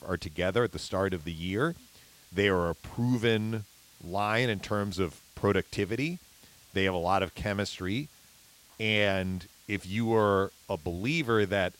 are together at the start of the year. They are a proven line in terms of productivity. They have a lot of chemistry. And if you are a believer that